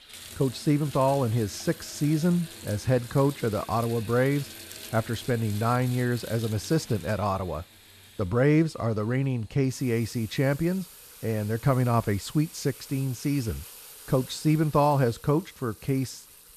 Coach Siebenthal in his sixth season as head coach of the Ottawa Braves after spending nine years as an assistant at Ottawa. The Braves are the reigning KCAC champions and they're coming off a Sweet 16 season. Coach Siebenthal has coached for K-